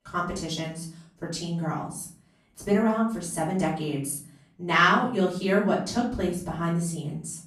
competitions for teen girls. It's been around for 7 decades. Now you'll hear what took place behind the scenes.